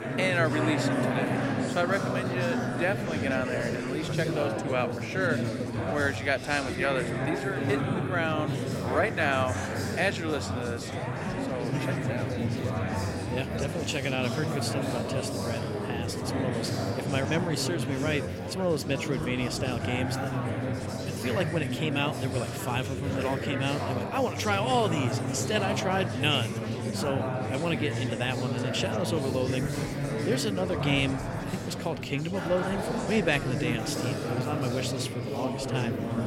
and are releasing today. So, I recommend you definitely get on there and at least check those two out for sure. Whereas you got time with the others, but these are hitting the ground right now as you're listening to this. So, check it out. Yeah, definitely check it out. I've heard good stuff about Tesla Grad in the past. It's one of those, if my memory serves me right, it's one of those Metroidvania style games that I feel like when it came out, there were like five of them that all came out. And I went, I want to try all these. And instead, I tried none. So, I want to get into that one. And then, Shadows Over Loathing. There's another game, I think it was called Kingdom of Loathing from way back in the day on Steam. It was on my wishlist for the longest time